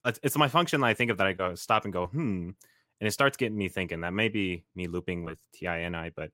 it's my function that i think of that i go stop and go hmm and it starts getting me thinking that maybe me looping with ti and I, but